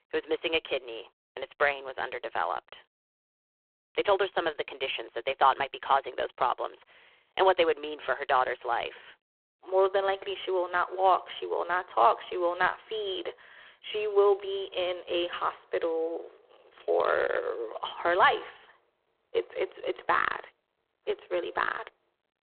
It was missing a kidney, and its brain was underdeveloped. They told her some of the conditions that they thought might be causing those problems and what they would mean for her daughter's life. More than likely, she will not walk, she will not talk, she will not feed, she will be in a hospital. For her life, it's, it's, it's bad. It's really bad.